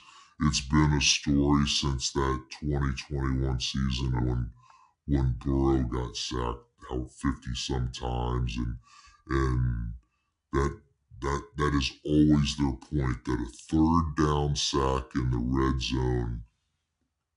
it's been a story since that 2021 season yeah. when when Burrow got sacked 50 some times and and that that that is always their point that a third down sack in the red zone